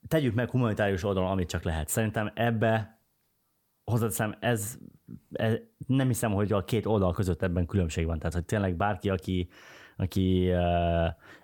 tegyük meg humanitárius oldalon, amit csak lehet. Szerintem ebbe, hozzáteszem, ez, ez nem hiszem, hogy a két oldal között ebben különbség van. Tehát, hogy tényleg bárki, aki aki